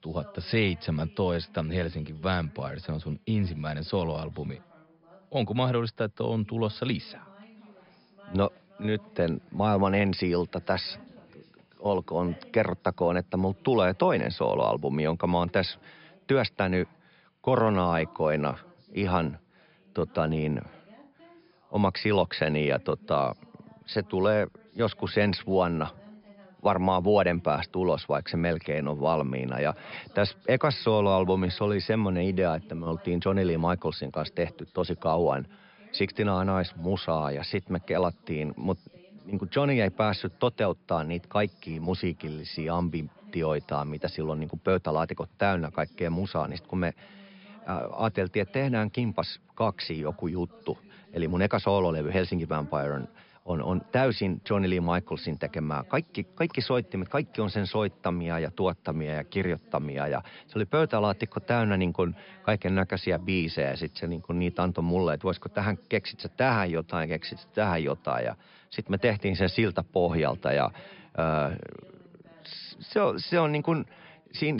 Helsinki Vampire. Se on sun ensimmäinen soloalbumi. Onko mahdollista, että on tulossa lisää? No nyt maailman ensi ilta tässä olkoon, kerrottakoon, että mulla tulee toinen soloalbumi, jonka mä oon tässä työstänyt korona-aikoina ihan tota niin, omaksi ilokseni ja, tota, se tulee joskus ensi vuonna – varmaan vuoden päästä ulos, vaikka se melkein on valmiina. tässä ekassa soola-albumissa oli semmoinen idea, että me oltiin Johnny Lee Michaelsin kanssa tehty tosi kauan. Siksi nice musaa ja sit me kelattiin, mutta niin Johnny ei päässyt toteuttaa niitä kaikkia musiikillisia ambitioita, mitä silloin niin pöytälaatikot täynnä kaikkea musaa, niin kun me äh, ajateltiin, että tehdään kimpas kaksi joku juttu. Eli mun eka levy Helsinki Vampiren, on, on, täysin Johnny Lee Michaelsin tekemää. Kaikki, kaikki soittimet, kaikki on sen soittamia ja tuottamia ja kirjoittamia. Ja se oli pöytälaatikko täynnä niin kaiken näköisiä biisejä. Sitten niin niitä antoi mulle, että voisiko tähän, keksitsä tähän jotain, keksitse tähän jotain. sitten me tehtiin sen siltä pohjalta ja... se on, se on niin kuin, Siin,